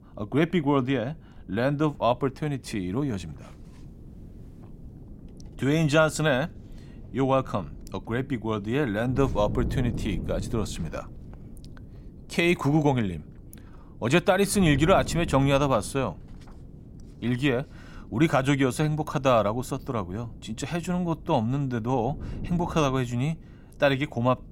골피 굴러드의 랜드 오브 어플 트웬티로 여어집니다 듀웨인즈 하우스는 요 와컴 골피 굴러드의 랜드 오브 어플 트웬티까지 들었습니다. K 이 (9901) 님 어제 딸이 쓴 일기를 아침에 정리하다 봤어요. 일기에 우리 가족이어서 행복하다라고 썼더라고요. 진짜 해주는 것도 없는데도 행복하다고 해주니 딸에게